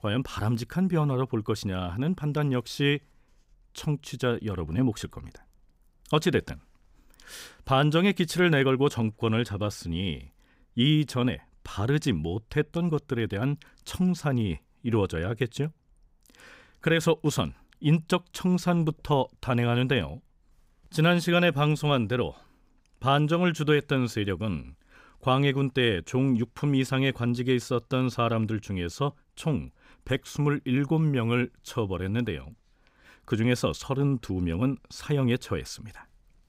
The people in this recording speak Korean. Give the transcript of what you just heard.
과연 바람직한 변화로 볼 것이냐 하는 판단 역시 청취자 여러분의 몫일 겁니다. 어찌됐든 반정의 기치를 내걸고 정권을 잡았으니 이전에. 바르지 못했던 것들에 대한 청산이 이루어져야 하겠죠? 그래서 우선 인적 청산부터 단행하는데요. 지난 시간에 방송한 대로 반정을 주도했던 세력은 광해군 때 종육품 이상의 관직에 있었던 사람들 중에서 총 127명을 처벌했는데요. 그 중에서 32명은 사형에 처했습니다.